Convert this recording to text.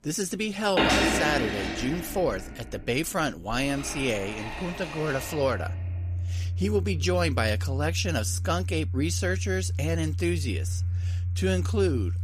This is to be held on Saturday, June 4th at the Bayfront YMCA in Punta Gorda, Florida. He will be joined by a collection of skunk ape researchers and enthusiasts. To include